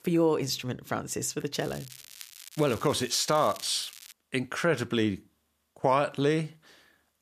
for your instrument, Francis, for the cello? Well, of course, it starts incredibly quietly